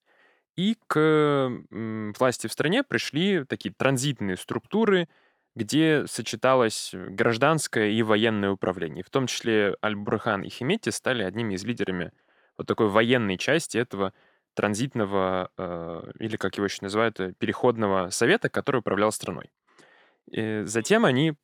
и к власти в стране пришли такие транзитные структуры, где сочеталось гражданское и военное управление, в том числе Аль-Бурхан и Химети, стали одними из лидерами вот такой военной части этого транзитного, или как его еще называют, переходного совета, который управлял страной. И затем они